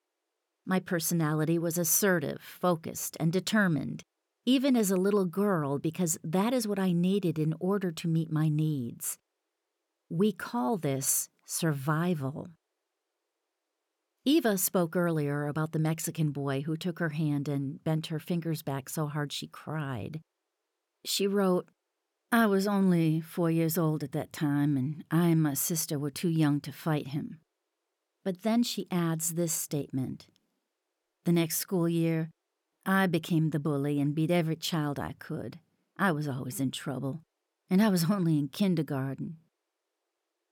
My personality was assertive, focused, and determined, even as a little girl, because that is what I needed in order to meet my needs. We call this survival. Eva spoke earlier about the Mexican boy who took her hand and bent her fingers back so hard she cried. She wrote, I was only four years old at that time, and I and my sister were too young to fight him." But then she adds this statement: "The next school year I became the bully and beat every child I could. I was always in trouble, and I was only in kindergarten."